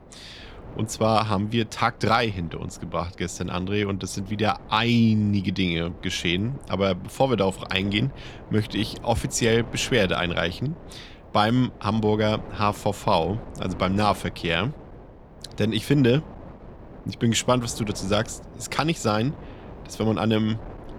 Und zwar haben wir Tag 3 hinter uns gebracht gestern, André. Und es sind wieder einige Dinge geschehen. Aber bevor wir darauf eingehen, möchte ich offiziell Beschwerde einreichen beim Hamburger HVV, also beim Nahverkehr. Denn ich finde, und ich bin gespannt, was du dazu sagst, es kann nicht sein, dass wenn man an einem